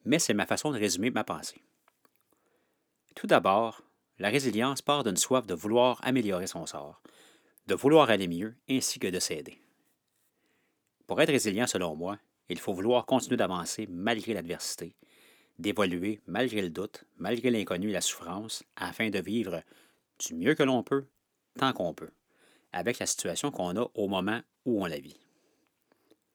mais c'est ma façon de résumer ma pensée. Tout d'abord, la résilience part d'une soif de vouloir améliorer son sort, de vouloir aller mieux ainsi que de s'aider. Pour être résilient, selon moi, il faut vouloir continuer d'avancer malgré l'adversité d'évoluer malgré le doute, malgré l'inconnu et la souffrance, afin de vivre du mieux que l'on peut, tant qu'on peut, avec la situation qu'on a au moment où on la vit.